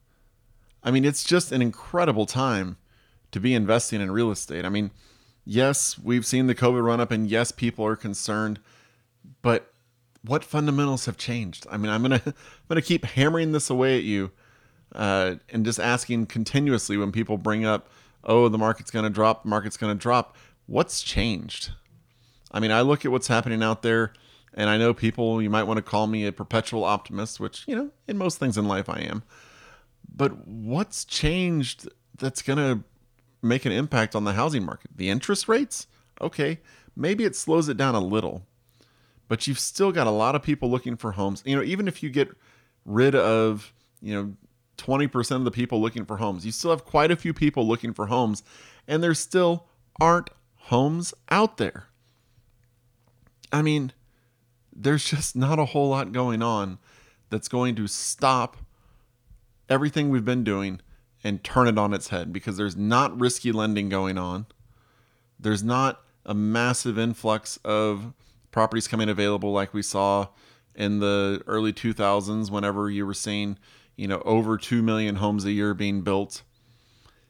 i mean it's just an incredible time to be investing in real estate i mean yes we've seen the covid run up and yes people are concerned but what fundamentals have changed i mean i'm going to keep hammering this away at you uh, and just asking continuously when people bring up Oh, the market's going to drop. The market's going to drop. What's changed? I mean, I look at what's happening out there, and I know people, you might want to call me a perpetual optimist, which, you know, in most things in life I am. But what's changed that's going to make an impact on the housing market? The interest rates? Okay. Maybe it slows it down a little, but you've still got a lot of people looking for homes. You know, even if you get rid of, you know, 20% of the people looking for homes. You still have quite a few people looking for homes, and there still aren't homes out there. I mean, there's just not a whole lot going on that's going to stop everything we've been doing and turn it on its head because there's not risky lending going on. There's not a massive influx of properties coming available like we saw in the early 2000s, whenever you were seeing. You know, over 2 million homes a year being built,